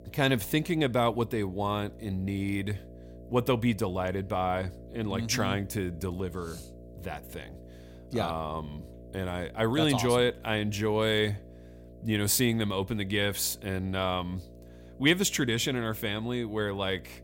Kind of thinking about what they want and need, what they'll be delighted by, and like mm-hmm. trying to deliver that thing. Yeah, um, and I I really That's enjoy awesome. it. I enjoy, you know, seeing them open the gifts, and um, we have this tradition in our family where like,